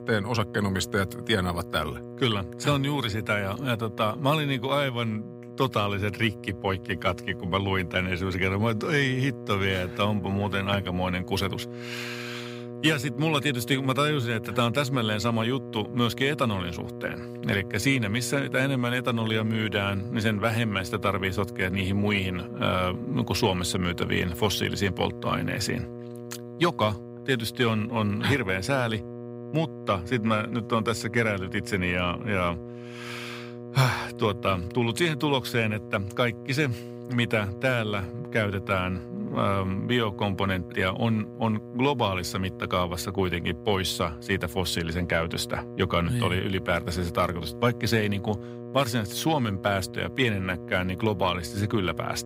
osakkeenomistajat tienaavat tälle. Kyllä, se on juuri sitä. Ja, ja tota, mä olin niinku aivan rikkipoikki katki, kun mä luin tämän ensimmäisen kerran. Mä et, ei hitto vielä, että onpa muuten aikamoinen kusetus. Ja sitten mulla tietysti, kun mä tajusin, että tämä on täsmälleen sama juttu myöskin etanolin suhteen. Eli siinä, missä mitä enemmän etanolia myydään, niin sen vähemmän sitä tarvii sotkea niihin muihin ää, niin kuin Suomessa myytäviin fossiilisiin polttoaineisiin. Joka tietysti on, on hirveän sääli, mutta sit mä nyt on tässä keräillyt itseni ja, ja tuota, tullut siihen tulokseen, että kaikki se, mitä täällä käytetään, ä, biokomponenttia, on, on globaalissa mittakaavassa kuitenkin poissa siitä fossiilisen käytöstä, joka nyt no oli ylipäätänsä se tarkoitus. Vaikka se ei niinku varsinaisesti Suomen päästöjä pienennäkään, niin globaalisti se kyllä